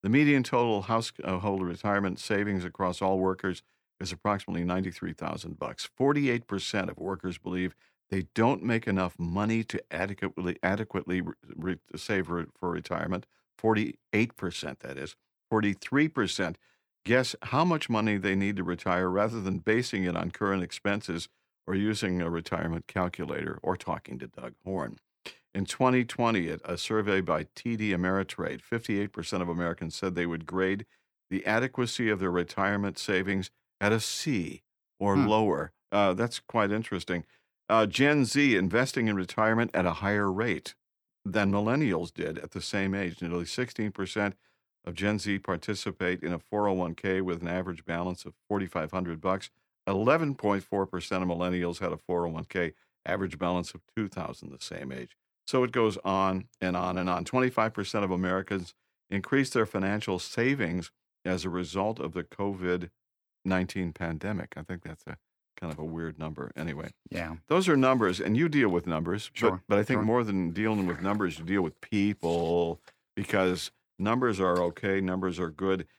the median total household uh, retirement savings across all workers is approximately ninety-three thousand bucks. Forty-eight percent of workers believe they don't make enough money to adequately, adequately re, re, save for, for retirement. Forty-eight percent. That is forty-three percent. Guess how much money they need to retire, rather than basing it on current expenses. Or using a retirement calculator or talking to Doug Horn. In 2020, at a survey by TD Ameritrade, 58% of Americans said they would grade the adequacy of their retirement savings at a C or huh. lower. Uh, that's quite interesting. Uh, Gen Z investing in retirement at a higher rate than millennials did at the same age. Nearly 16% of Gen Z participate in a 401k with an average balance of 4500 bucks. Eleven point four percent of millennials had a four hundred one k average balance of two thousand. The same age, so it goes on and on and on. Twenty five percent of Americans increased their financial savings as a result of the COVID nineteen pandemic. I think that's a kind of a weird number, anyway. Yeah, those are numbers, and you deal with numbers. Sure, but, but I think sure. more than dealing with numbers, you deal with people because numbers are okay. Numbers are good,